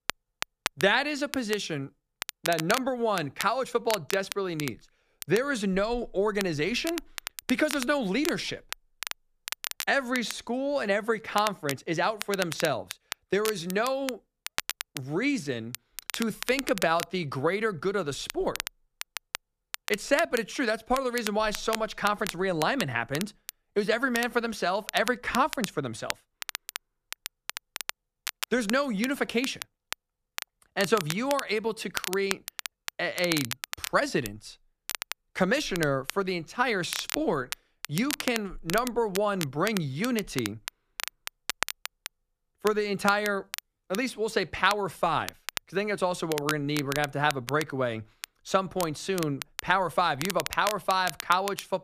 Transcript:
That is a position that, number one, college football desperately needs. There is no organization because there's no leadership. Every school and every conference is out for themselves. There is no reason. To think about the greater good of the sport. It's sad, but it's true. That's part of the reason why so much conference realignment happened. It was every man for themselves, every conference for themselves. There's no unification. And so, if you are able to create a president, commissioner for the entire sport, you can number one, bring unity for the entire, at least we'll say, power five. Because I think that's also what we're gonna need. We're gonna have to have a breakaway some point soon. Power five. You have a power five college